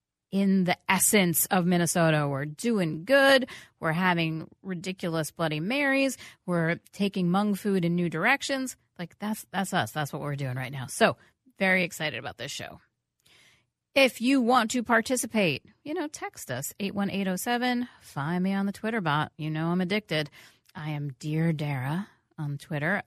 in the essence of Minnesota we're doing good we're having ridiculous bloody marys we're taking mung food in new directions like that's that's us that's what we're doing right now so very excited about this show if you want to participate you know text us 81807 find me on the twitter bot you know i'm addicted i am dear dara on twitter